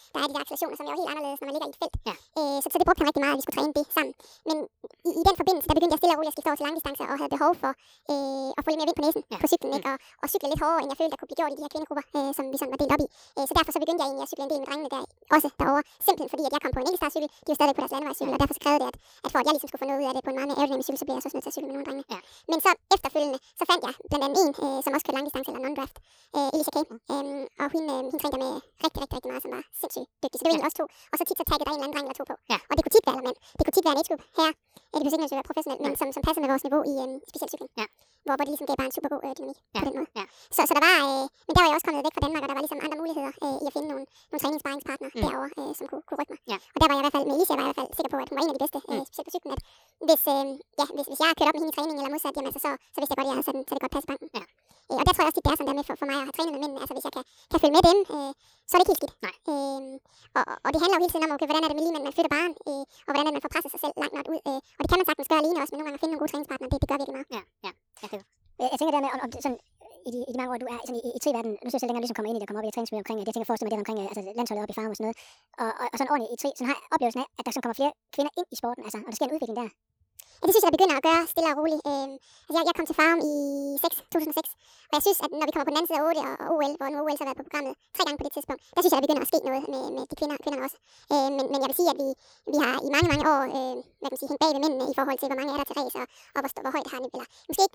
der er de der accelerationer, som er jo helt anderledes, når man ligger i et felt. Yeah. Øh, så, så det brugte han rigtig meget, at vi skulle træne det sammen. Men i, i den forbindelse, der begyndte jeg stille og roligt at skifte over til lange distancer og havde behov for øh, at få lidt mere vind på næsen yeah. på cyklen, mm. ikke? Og og cykle lidt hårdere, end jeg følte, der kunne blive gjort i de her kvindegrupper, øh, som vi sådan var delt op i. Øh, så derfor så begyndte jeg egentlig at cykle en del med drengene der, også derovre, simpelthen fordi, at jeg kom på en enkeltstartcykel, de var jo stadigvæk på deres landevejscykel, ja, ja. og derfor så krævede det, at, at for at jeg ligesom skulle få noget ud af det på en meget mere aerodynamisk cykel, så blev jeg så også nødt til at cykle med nogle af drengene. Ja. Men så efterfølgende, så fandt jeg blandt andet en, øh, som også kørte langdistance eller non-draft, Elisa uh, K., uh-huh. um, og hun uh, trænede der med uh, rigtig, rigtig, rigtig meget, som var sindssygt dygtig. Så det var uh-huh. egentlig os to, og så tit så taggede der en eller anden dreng eller to på. Uh-huh. Og det kunne tit være, eller mand, Det kunne tit være en group her, uh, de pludselig ikke nødvendigvis være professionelle, uh-huh. men som, som passede med vores niveau i uh, specielt cykling. Uh-huh. Hvor, hvor det ligesom gav bare en super god uh, dynamik uh-huh. på den måde. Uh-huh. Så, så der var. Uh, men der var jeg også kommet væk fra Danmark og der var ligesom andre muligheder øh, i at finde nogle nogle derovre, mm. derover øh, som kunne kunne rykke mig ja. og der var jeg i hvert fald med Elicia, var jeg i hvert fald sikker på at hun var en af de bedste mm. øh, specielt på cyklen at hvis, øh, ja, hvis hvis jeg har kørt op med hende i træning eller modsat jamen altså så så vidste jeg godt at jeg havde sat, en, sat et det godt pas i banken ja. øh, og der tror jeg også at det er sådan der med for, for mig at have trænet med mændene altså hvis jeg kan kan følge med dem øh, så er det ikke helt skidt. Nej. Æm, og, og, og det handler jo hele tiden om, okay, hvordan er det med, lige, at man flytter baren, øh, og hvordan er det, at man får presset sig selv langt nok ud. Øh, og det kan man sagtens gøre alene også, men nogle gange at finde nogle gode træningspartnere, det, det gør virkelig meget. Ja, ja, ja det er jo. Jeg, jeg tænker dermed om, om sådan i de, i de mange år du er sådan i, i, i triverdenen. Nu ser jeg selv dengang at ligesom kommer ind i det, og kommer op i det træningsmiljø omkring det, jeg tænker forestille mig det var omkring, altså landsholdet op i farm og sådan noget. Og, og, og, sådan ordentligt i tri, så har jeg oplevelsen af, at der sådan kommer flere kvinder ind i sporten, altså, og der sker en udvikling der. Ja, det synes jeg, der begynder at gøre stille og roligt. Øhm, altså, jeg, jeg kom til farm i 6, 2006, og jeg synes, at når vi kommer på den anden side af 8 og, og, OL, hvor nu OL så har været på programmet tre gange på det tidspunkt, der synes jeg, der begynder at ske noget med, med de kvinder, kvinderne også. Øhm, men, men jeg vil sige, at vi, vi har i mange, mange år øh, hvad kan man sige, hængt bag ved mændene i forhold til, hvor mange er der til ræs, og, og hvor, st- hvor højt har den, eller Måske ikke